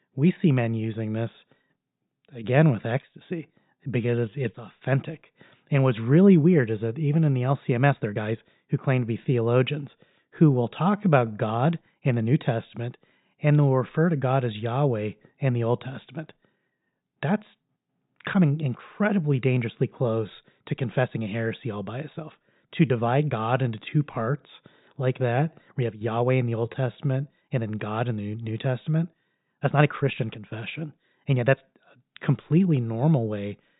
we see men using this again with ecstasy because it's, it's authentic. And what's really weird is that even in the LCMS, there are guys who claim to be theologians who will talk about God in the New Testament and they'll refer to God as Yahweh in the Old Testament. That's coming incredibly dangerously close to confessing a heresy all by itself. To divide God into two parts like that, we have Yahweh in the Old Testament. And then God in the New Testament, that's not a Christian confession. And yet, that's a completely normal way